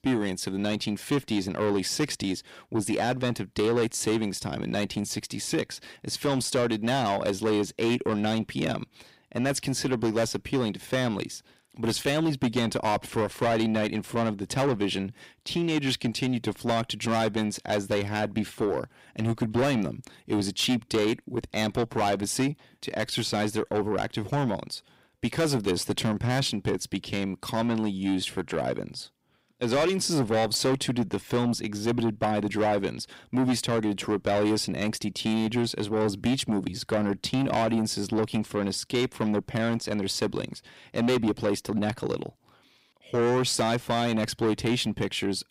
of the 1950s and early 60s was the advent of daylight savings time in 1966, as films started now as late as 8 or 9 p.m., and that's considerably less appealing to families. But as families began to opt for a Friday night in front of the television, teenagers continued to flock to drive ins as they had before, and who could blame them? It was a cheap date with ample privacy to exercise their overactive hormones. Because of this, the term passion pits became commonly used for drive ins. As audiences evolved, so too did the films exhibited by the drive ins. Movies targeted to rebellious and angsty teenagers, as well as beach movies, garnered teen audiences looking for an escape from their parents and their siblings, and maybe a place to neck a little. Horror, sci fi, and exploitation pictures